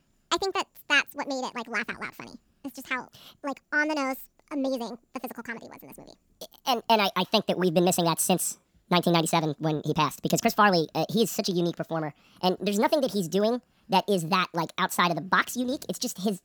I think that that's what made it like laugh out loud funny it's just how like on the nose amazing the physical comedy was in this movie and and I I think that we've been missing that since 1997 when he passed because Chris Farley uh, he is such a unique performer and there's nothing that he's doing that is that like outside of the box unique. It's just his